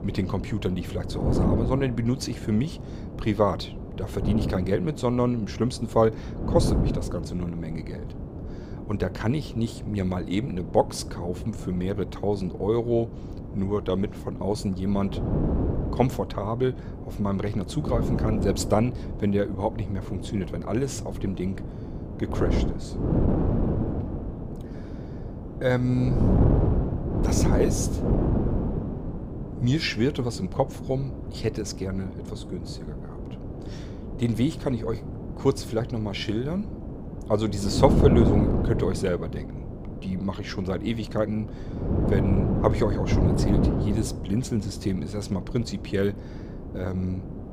mit den Computern, die ich vielleicht zu Hause habe, sondern benutze ich für mich privat. Da verdiene ich kein Geld mit, sondern im schlimmsten Fall kostet mich das Ganze nur eine Menge Geld. Und da kann ich nicht mir mal eben eine Box kaufen für mehrere tausend Euro, nur damit von außen jemand komfortabel auf meinem Rechner zugreifen kann, selbst dann, wenn der überhaupt nicht mehr funktioniert, wenn alles auf dem Ding gecrashed ist. Ähm, das heißt, mir schwirrte was im Kopf rum, ich hätte es gerne etwas günstiger gehabt. Den Weg kann ich euch kurz vielleicht noch mal schildern. Also, diese Softwarelösung könnt ihr euch selber denken. Die mache ich schon seit Ewigkeiten. Wenn habe ich euch auch schon erzählt, jedes Blinzeln-System ist erstmal prinzipiell ähm,